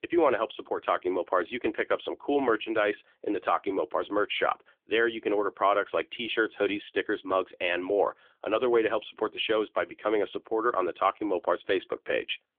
If you want to help support Talking Mopars, you can pick up some cool merchandise in the Talking Mopars merch shop. There, you can order products like t shirts, hoodies, stickers, mugs, and more. Another way to help support the show is by becoming a supporter on the Talking Mopars Facebook page.